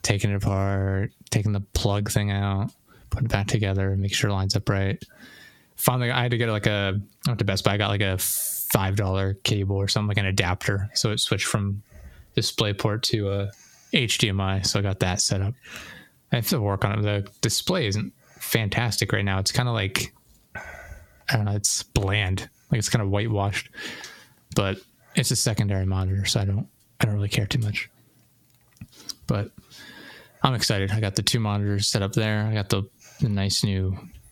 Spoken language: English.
Taking it apart, taking the plug thing out, putting it back together, and make sure it lines up right. Finally, I had to get like a not the best, but I got like a five dollar cable or something, like an adapter. So it switched from display port to a HDMI. So I got that set up. I have to work on it. The display isn't fantastic right now. It's kind of like I don't know, it's bland it's kind of whitewashed but it's a secondary monitor so i don't i don't really care too much but i'm excited i got the two monitors set up there i got the the nice new